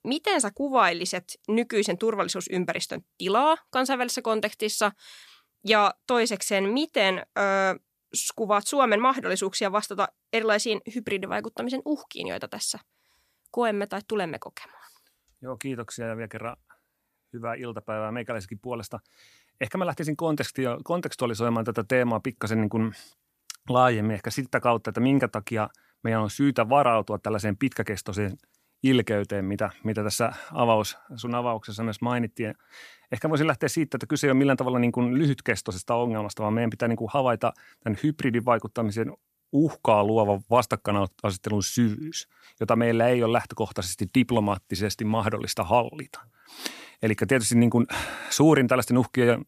miten sä kuvailisit nykyisen turvallisuusympäristön tilaa kansainvälisessä kontekstissa? Ja toisekseen, miten öö, kuvaat Suomen mahdollisuuksia vastata erilaisiin hybridivaikuttamisen uhkiin, joita tässä koemme tai tulemme kokemaan? Joo, kiitoksia. Ja vielä kerran hyvää iltapäivää meikäläisikin puolesta. Ehkä mä lähtisin kontekstio- kontekstualisoimaan tätä teemaa pikkasen niin kuin laajemmin ehkä sitä kautta, että minkä takia meidän on syytä varautua tällaiseen pitkäkestoiseen ilkeyteen, mitä, mitä tässä avaus, sun avauksessa myös mainittiin. Ehkä voisin lähteä siitä, että kyse ei ole millään tavalla niin kuin lyhytkestoisesta ongelmasta, vaan meidän pitää niin kuin havaita tämän vaikuttamisen uhkaa luova vastakkainasettelun syvyys, jota meillä ei ole lähtökohtaisesti diplomaattisesti mahdollista hallita. Eli tietysti niin kun suurin tällaisten uhkien